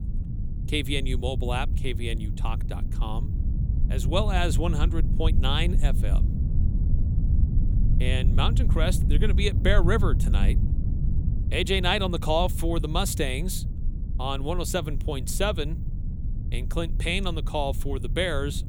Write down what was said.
KVNU mobile app, KVNUtalk.com, as well as 100.9 FM. And Mountain Crest, they're going to be at Bear River tonight. AJ Knight on the call for the Mustangs on 107.7, and Clint Payne on the call for the Bears